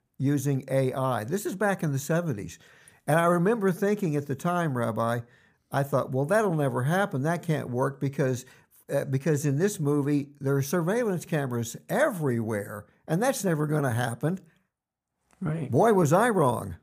using AI. This is back in the 70s, and I remember thinking at the time, Rabbi, I thought, well, that'll never happen. That can't work because because in this movie, there are surveillance cameras everywhere, and that's never going to happen. Right? Boy, was I wrong.